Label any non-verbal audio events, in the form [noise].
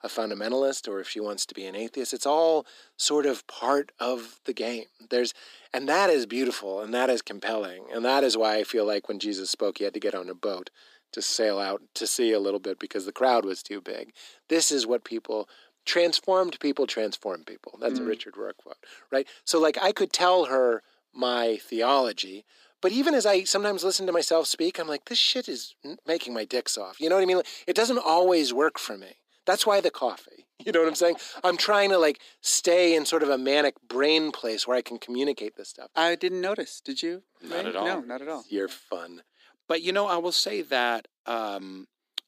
a fundamentalist or if she wants to be an atheist, it's all sort of part of the game there's and that is beautiful and that is compelling and that is why I feel like when Jesus spoke he had to get on a boat to sail out to sea a little bit because the crowd was too big. This is what people transformed people transform people that's mm. a Richard Rohr quote right so like I could tell her my theology. But even as I sometimes listen to myself speak, I'm like, this shit is making my dicks off. You know what I mean? Like, it doesn't always work for me. That's why the coffee. You know what I'm saying? [laughs] I'm trying to like stay in sort of a manic brain place where I can communicate this stuff. I didn't notice. Did you? Not right. at all. No, not at all. You're fun. But you know, I will say that um,